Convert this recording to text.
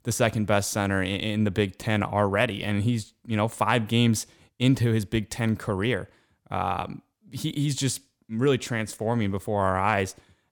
the second best center in, in the Big Ten already, and he's you know five games into his Big Ten career. Um, he, he's just really transforming before our eyes,